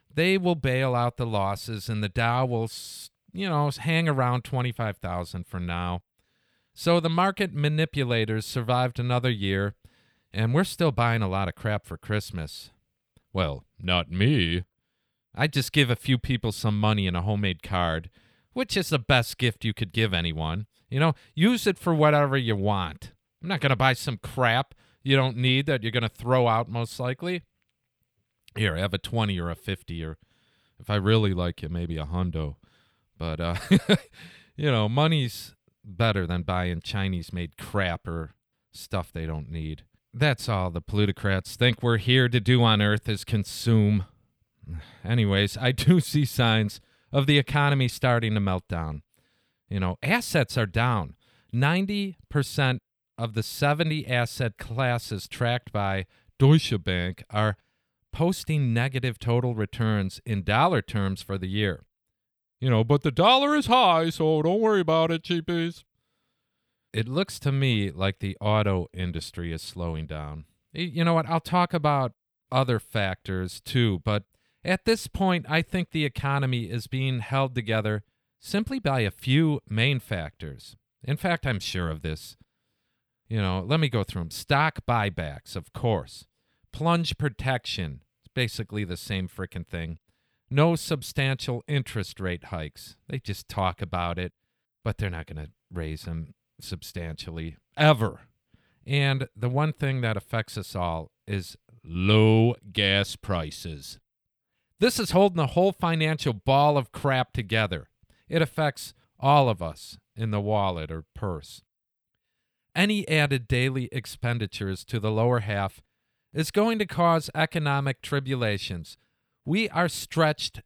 They will bail out the losses, and the Dow will, you know, hang around twenty-five thousand for now. So the market manipulators survived another year, and we're still buying a lot of crap for Christmas. Well, not me. I just give a few people some money in a homemade card, which is the best gift you could give anyone. You know, use it for whatever you want. I'm not gonna buy some crap you don't need that you're gonna throw out most likely. Here, I have a twenty or a fifty, or if I really like it, maybe a hundo. But uh, you know, money's better than buying Chinese-made crap or stuff they don't need. That's all the plutocrats think we're here to do on Earth is consume. Anyways, I do see signs of the economy starting to melt down. You know, assets are down ninety percent of the 70 asset classes tracked by Deutsche Bank are posting negative total returns in dollar terms for the year. You know, but the dollar is high, so don't worry about it, cheapies. It looks to me like the auto industry is slowing down. You know what, I'll talk about other factors too, but at this point I think the economy is being held together simply by a few main factors. In fact, I'm sure of this you know let me go through them stock buybacks of course plunge protection it's basically the same freaking thing no substantial interest rate hikes they just talk about it but they're not going to raise them substantially ever and the one thing that affects us all is low gas prices this is holding the whole financial ball of crap together it affects all of us in the wallet or purse any added daily expenditures to the lower half is going to cause economic tribulations. We are stretched